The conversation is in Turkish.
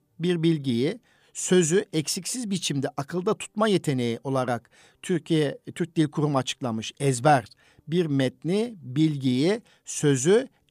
bir bilgiyi... Sözü eksiksiz biçimde akılda tutma yeteneği olarak Türkiye Türk Dil Kurumu açıklamış ezber bir metni, bilgiyi, sözü